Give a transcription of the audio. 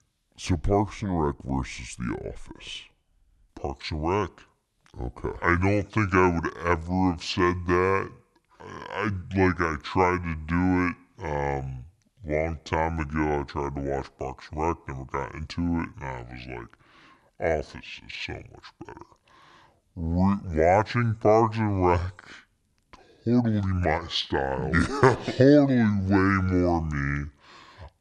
so Parks and Rec versus The Office Parks and Rec okay I don't think I would ever have said that I, I like I tried to do it um long time ago I tried to watch Parks and Rec never got into it and I was like Office is so much better Re- watching Parks and Rec totally my style yes. yeah totally way more me